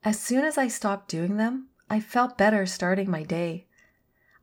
As soon as I stopped doing them, I felt better starting my day.